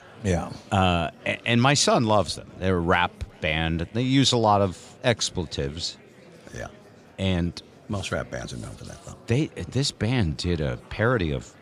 Yeah. Uh and my son loves them. They're a rap band, they use a lot of expletives. Yeah. And most rap bands are known for that. Though. They this band did a parody of,